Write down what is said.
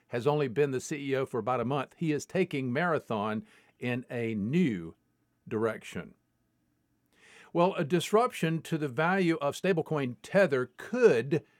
has only been the CEO for about a month, he is taking marathon in a new direction. Well, a disruption to the value of stablecoin Tether could